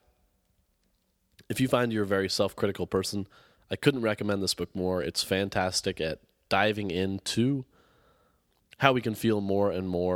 if you find you're a very self-critical person, I couldn't recommend this book more. It's fantastic at diving into how we can feel more and